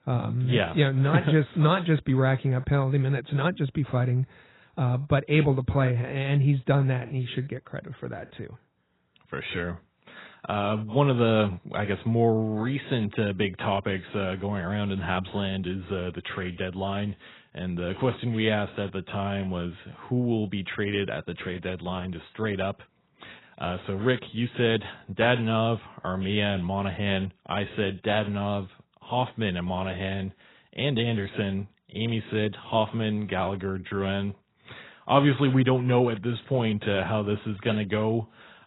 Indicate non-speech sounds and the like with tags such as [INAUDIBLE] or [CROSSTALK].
Um, yeah, you know, not just [LAUGHS] not just be racking up penalty minutes, not just be fighting, uh, but able to play, and he's done that, and he should get credit for that too. For sure. Uh, one of the, I guess, more recent uh, big topics uh, going around in Habsland is uh, the trade deadline, and the question we asked at the time was, who will be traded at the trade deadline, just straight up. Uh, so Rick, you said Dadnov, Armia, and Monahan. I said Dadnov. Hoffman and Monahan and Anderson, Amy said. Hoffman, Gallagher, Druen. Obviously, we don't know at this point uh, how this is gonna go. Uh,